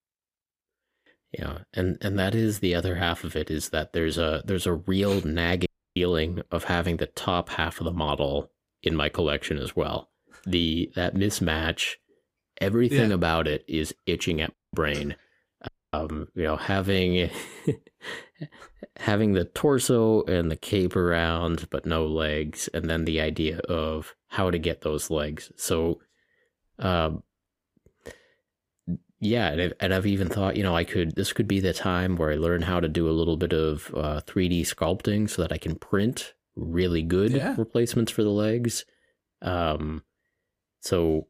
yeah and, and that is the other half of it is that there's a there's a real nagging feeling of having the top half of the model in my collection as well the that mismatch, everything yeah. about it is itching at brain. Um, you know, having having the torso and the cape around, but no legs, and then the idea of how to get those legs. So um yeah, and I and I've even thought, you know, I could this could be the time where I learn how to do a little bit of uh 3D sculpting so that I can print really good yeah. replacements for the legs. Um so,